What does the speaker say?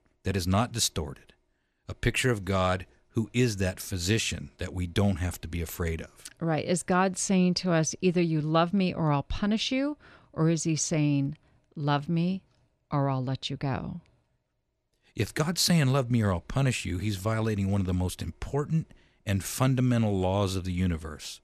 that is not distorted, a picture of God who is that physician that we don't have to be afraid of. Right. Is God saying to us, either you love me or I'll punish you? Or is he saying, love me or I'll let you go? If God's saying, love me or I'll punish you, he's violating one of the most important and fundamental laws of the universe